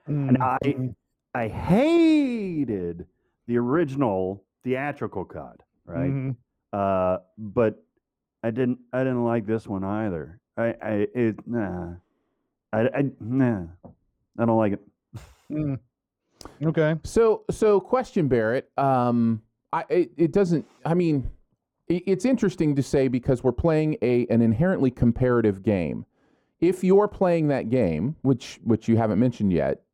mm-hmm. and i I hated the original theatrical cut right mm-hmm. uh, but i didn't i didn't like this one either i i it nah. I, I, nah. I don't like it mm. okay so so question barrett um i it, it doesn't i mean it's interesting to say because we're playing a an inherently comparative game. If you're playing that game, which which you haven't mentioned yet,